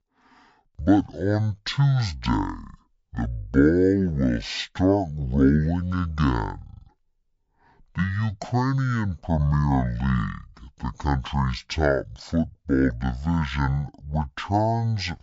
But on Tuesday, the ball will start rolling again. The Ukrainian Premier League, the country's top football division, returns